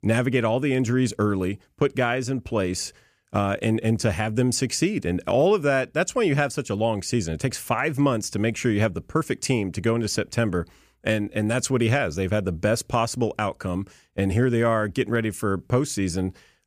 Navigate all the injuries early, put guys in place, uh, and and to have them succeed. And all of that. That's why you have such a long season. It takes five months to make sure you have the perfect team to go into September, and and that's what he has. They've had the best possible outcome, and here they are getting ready for postseason.